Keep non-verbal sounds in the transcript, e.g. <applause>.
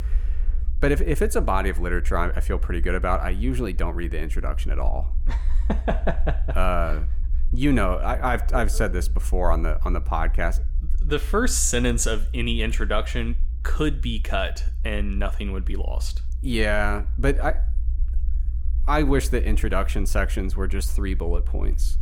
But if if it's a body of literature I, I feel pretty good about, I usually don't read the introduction at all. <laughs> uh, you know, I, I've I've said this before on the on the podcast. The first sentence of any introduction could be cut, and nothing would be lost. Yeah, but I. I wish the introduction sections were just three bullet points.